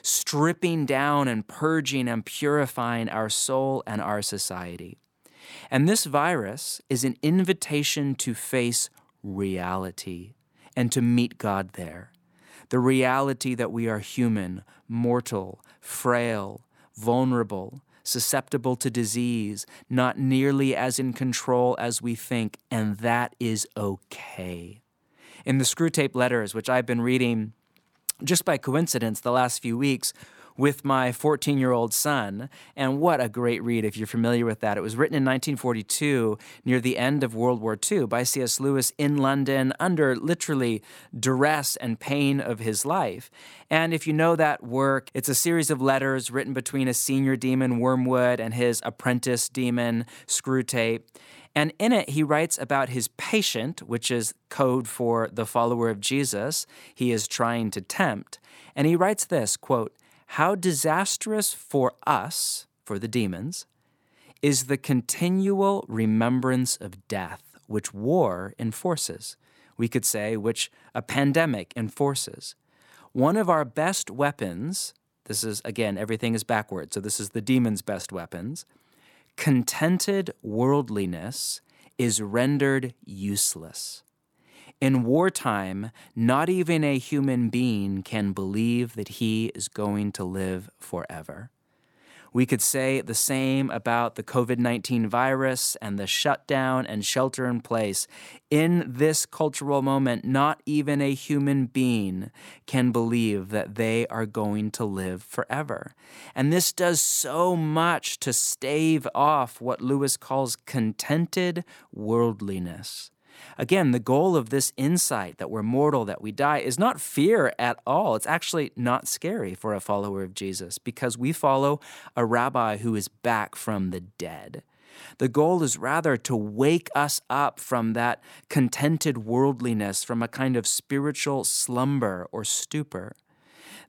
stripping down and purging and purifying our soul and our society. And this virus is an invitation to face reality and to meet God there the reality that we are human, mortal, frail, vulnerable. Susceptible to disease, not nearly as in control as we think, and that is okay. In the screw tape letters, which I've been reading just by coincidence the last few weeks, with my 14 year old son. And what a great read if you're familiar with that. It was written in 1942, near the end of World War II, by C.S. Lewis in London, under literally duress and pain of his life. And if you know that work, it's a series of letters written between a senior demon, Wormwood, and his apprentice demon, Screwtape. And in it, he writes about his patient, which is code for the follower of Jesus he is trying to tempt. And he writes this quote, how disastrous for us, for the demons, is the continual remembrance of death, which war enforces, we could say, which a pandemic enforces. One of our best weapons, this is again, everything is backwards, so this is the demons' best weapons, contented worldliness is rendered useless. In wartime, not even a human being can believe that he is going to live forever. We could say the same about the COVID 19 virus and the shutdown and shelter in place. In this cultural moment, not even a human being can believe that they are going to live forever. And this does so much to stave off what Lewis calls contented worldliness. Again, the goal of this insight that we're mortal, that we die, is not fear at all. It's actually not scary for a follower of Jesus because we follow a rabbi who is back from the dead. The goal is rather to wake us up from that contented worldliness, from a kind of spiritual slumber or stupor.